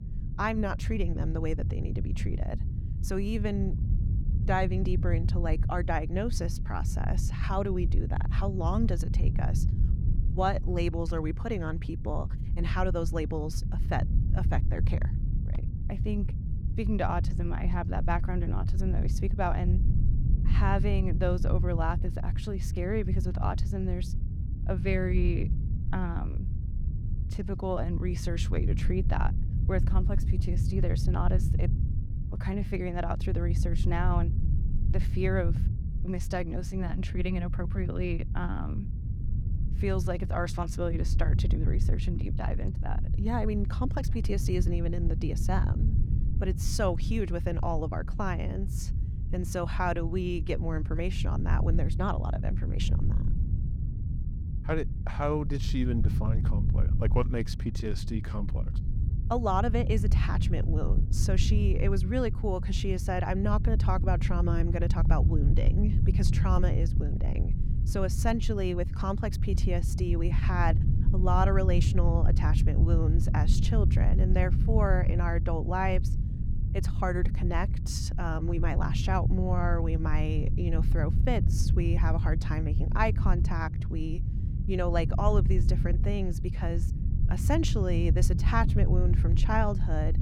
i'm not treating them the way that they need to be treated so even diving deeper into like our diagnosis process how do we do that how long does it take us what labels are we putting on people and how do those labels affect affect their care right i think speaking to autism i have that background in autism that we speak about and Having those overlap is actually scary because with autism, there's a very um, typical and research way to treat that. Whereas complex PTSD, there's an autism, we're kind of figuring that out through the research now. And the fear of misdiagnosing that and treating it appropriately um, feels like it's our responsibility to start to do the research and deep dive into that. Yeah, I mean, complex PTSD isn't even in the DSM, but it's so huge within all of our clients and so how do we get more information on that when there's not a lot of information on that how did, how did she even define complex like what makes ptsd complex a lot of it is attachment wounds so she it was really cool because she said i'm not going to talk about trauma i'm going to talk about wounding because trauma is wounding so essentially with complex ptsd we had a lot of relational attachment wounds as children and therefore in our adult lives it's harder to connect. Um, we might lash out more. We might, you know, throw fits. We have a hard time making eye contact. We, you know, like all of these different things because essentially this attachment wound from childhood